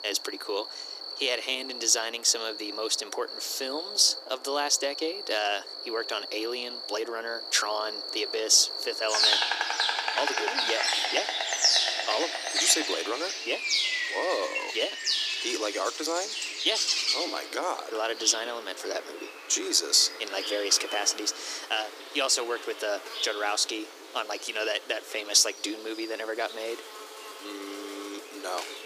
is pretty cool. He had a hand in designing some of the most important films of the last decade. Uh, he worked on Alien, Blade Runner, Tron, The Abyss, Fifth Element, all the really? good, yeah, yeah, all of them. Did you say Blade Runner? Yeah. Whoa. Yeah. He like art design. Yeah. Oh my god. There's a lot of design element for that movie. Jesus. In like various capacities. Uh, he also worked with uh, Jodorowsky on like you know that that famous like Dune movie that never got made. Mm, no.